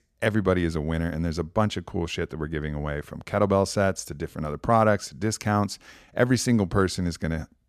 everybody is a winner. And there's a bunch of cool shit that we're giving away from kettlebell sets to different other products, discounts. Every single person is going to